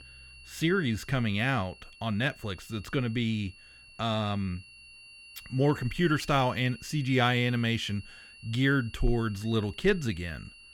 Series coming out on Netflix that's going to be um, more computer style and CGI animation geared towards little kids again